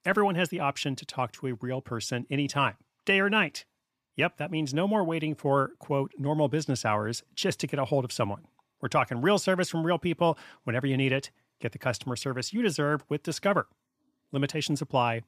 everyone has the option to talk to a real person anytime, day or night. Yep, that means no more waiting for, quote, normal business hours just to get a hold of someone. We're talking real service from real people. Whenever you need it, get the customer service you deserve with Discover. Limitations apply.